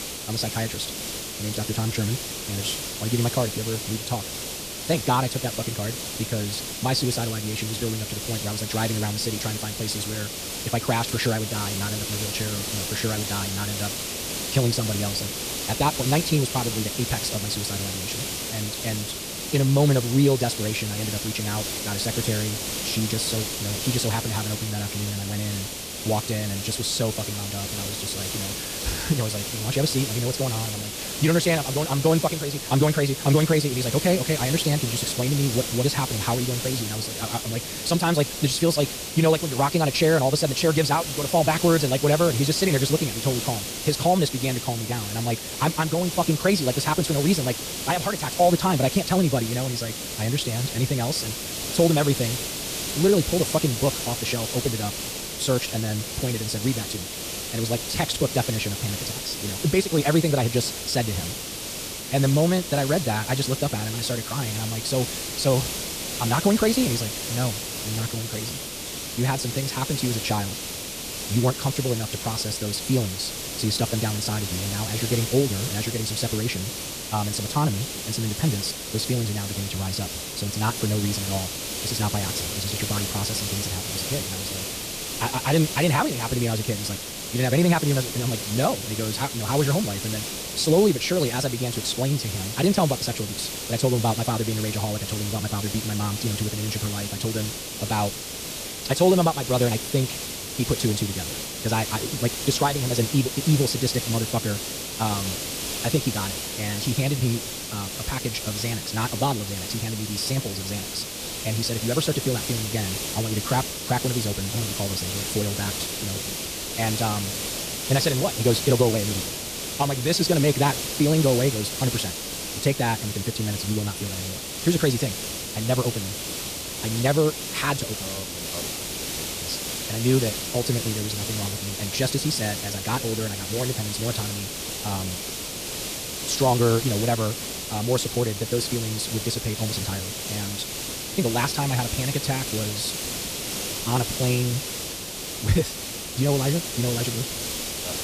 i'm a psychiatrist my name's dr tom sherman and i just want to give you my card if you ever need to talk Thank God I took that fucking card because my suicidal ideation was building up to the point where I was like driving around the city trying to find places where, if I crashed, for sure I would die and not end up in a wheelchair. Or, you know, for sure I would die and not end up killing somebody else. Like at that point, nineteen was probably the apex of my suicidal ideation, and and in a moment of real desperation, I ended up reaching out, got a secretary. She just so you know, he just so happened to have an opening that afternoon, and I went in and walked in and just was so fucking wound up, and I was just like, you know, you know, he's like, you know, why don't you have a seat? Let me know what's going on, and I'm like, you don't understand, I'm, I'm going, I'm going fucking crazy, I'm going crazy, I'm going crazy, and he's like, okay, okay, I understand. Can you just explain to me what what is happening? How are you going crazy? And I was like, I, I, I'm like, sometimes like it just feels like. You know like when you're rocking on a chair and all of a sudden the chair gives out and you go to fall backwards and like whatever and he's just sitting there just looking at me totally calm. His calmness began to calm me down and I'm like I'm I'm going fucking crazy like this happens for no reason like I have heart attacks all the time but I can't tell anybody, you know, and he's like I understand. Anything else and I told him everything. He literally pulled a fucking book off the shelf, opened it up, searched and then pointed and said read that to me. And it was like textbook definition of panic attacks, you know, basically everything that I had just said to him. Mm. And the moment that I read that, I just looked up at him and I started crying. And I'm like, so, so I'm not going crazy? And he's like, no, you're not going crazy. You had some things happen to you as a child, you weren't comfortable enough to process those feelings. So you stuff them down inside of you, and now as you're getting older, and as you're getting some separation, um, and some autonomy, and some independence, those feelings are now beginning to rise up. So it's not for no reason at all. This is not by accident. This is just your body processing things that happened to you as a kid. And I was like, I I, I didn't I didn't have anything happen to me when I was a kid. And he's like, You didn't have anything happen to you? I was, and I'm like, No. And he goes, How you know? How was your home life? And then slowly but surely as i began to explain to him i didn't tell him about the sexual abuse but i told him about my father being a rageaholic i told him about my father beating my mom you know to within an inch of her life i told him about i told him about my brother and i think he put two and two together cuz i i like describing him as an evil, evil sadistic motherfucker um i think he got it and he handed me uh, a package of Xanax not a bottle of Xanax he handed me these samples of Xanax and he said if you ever start to feel that feeling again i want you to crap crack one of these open i don't know what you call those things or are like foil backed you know mm. and um, and i said in what he goes it'll go away immediately i'm like this is going to make that feeling go away he goes 100% you take that and within 15 minutes you will not feel that anymore here's a crazy thing i never opened them i never had to open oh, them you had empowerment because you knew you had a solution yes and i knew that ultimately there was nothing wrong with me and just as he said as i got older and i got more independence more autonomy um stronger you know whatever uh, more supported that those feelings would dissipate almost entirely and i think the last time i had a panic attack was on a plane with do you know elijah do you know elijah blue not